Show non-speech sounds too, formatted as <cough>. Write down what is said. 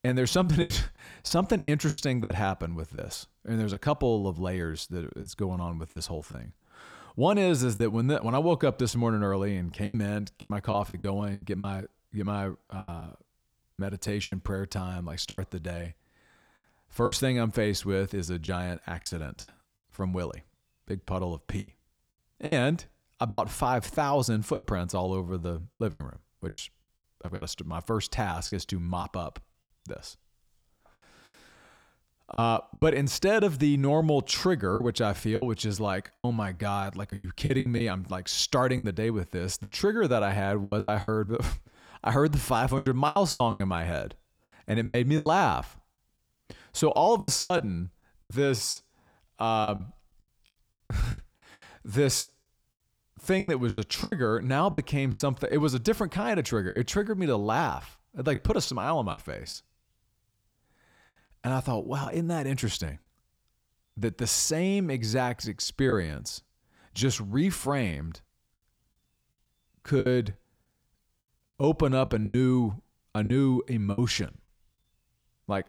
and there's something, <laughs> something interesting that happened with this, and there's a couple of layers that is going on with this whole thing. One is is that when the, when I woke up this morning early and came in, to get my coffee, going, get my get my. Uh, Meditation, prayer time, like start the day. First thing I'm faced with is a giant accident from Willie, big puddle of pee, and about 5,000 footprints all over the living room, which I've got to, st- my first task is to mop up this. Uh, but instead of the normal trigger, which I feel, which is like, oh my God, like, are you kidding me? I'm like starting the day with this. The trigger that I had was I heard, <laughs> I heard the 500 mile song in my head, and it made me laugh. So all of a sudden, this, um, <laughs> this thing that was a trigger now became something. It was a different kind of trigger. It triggered me to laugh. It like put a smile on my face, and I thought, "Wow, isn't that interesting? That the same exact experience, just reframed, could." open up a new a new emotion like